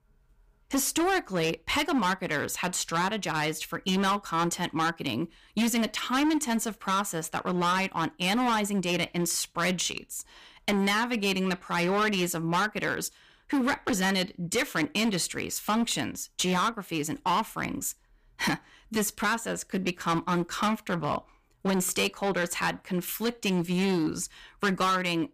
Historically, PEGA marketers had strategized for email content marketing using a time intensive process that relied on analyzing data in spreadsheets. And navigating the priorities of marketers who represented different industries, functions, geographies, and offerings. this process could become uncomfortable when stakeholders had conflicting views regarding